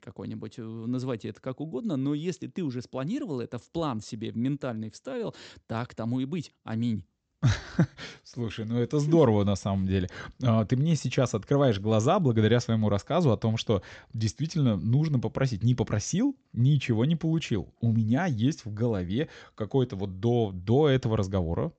какой-нибудь. Называйте это как угодно но если ты уже спланировал это в план себе в ментальный вставил так тому и быть аминь слушай ну это здорово на самом деле ты мне сейчас открываешь глаза благодаря своему рассказу о том что действительно нужно попросить не попросил ничего не получил у меня есть в голове какой-то вот до этого разговора